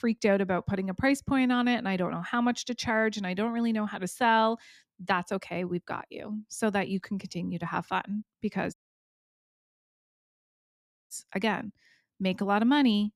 out about putting a price point on it and I don't know how much to charge and I don't really know how to sell that's okay we've got you so that you can continue to have fun because again make a lot of money